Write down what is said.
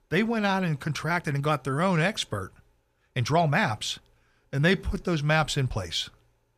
they went out and contracted and got their own expert and draw maps. And they put those maps in place,